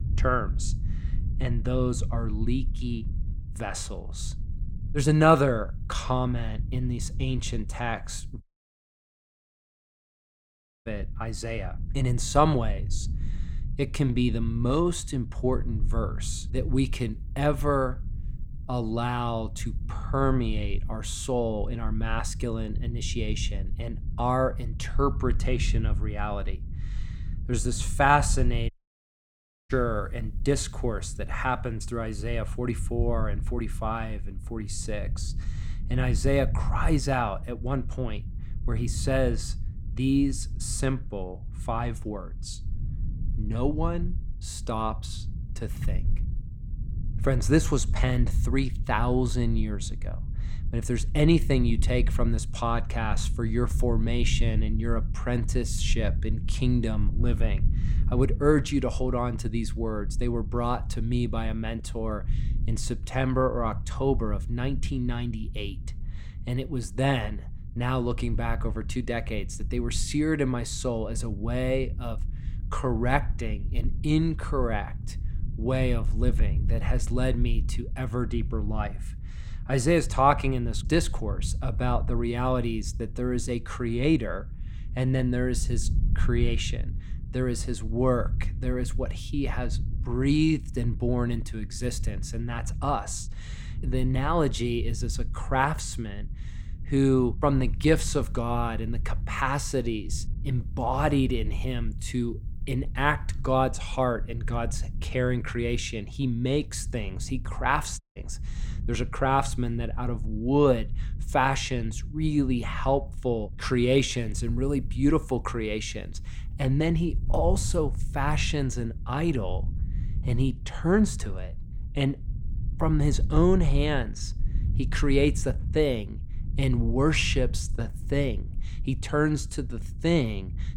terms and those are leaky vessels there's another comment in this ancient text written prophet Isaiah and in some ways it can be the most important verse that we can ever allow to permeate our soul in our masculine initiation and our interpretation of reality there's this fascinating literature and discourse that happens through Isaiah 44 and 45 and 46 and Isaiah cries out at one point where he says these simple five words no one stops to think Friends, this was penned 3,000 years ago. But if there's anything you take from this podcast for your formation and your apprenticeship in kingdom living, I would urge you to hold on to these words. They were brought to me by a mentor in September or October of 1998. And it was then, now looking back over two decades, that they were seared in my soul as a way of correcting an incorrect. Way of living that has led me to ever deeper life. Isaiah is talking in this discourse about the realities that there is a creator and then there is his creation, there is his work, there is what he has breathed and born into existence, and that's us. The analogy is as a craftsman who, from the gifts of God and the capacities embodied in him, to Enact God's heart and God's caring creation. He makes things. He crafts things. There's a craftsman that out of wood fashions really helpful creations and really beautiful creations. And then he also fashions an idol and he turns to it. And from his own hands, he creates a thing and worships the thing. He turns to the thing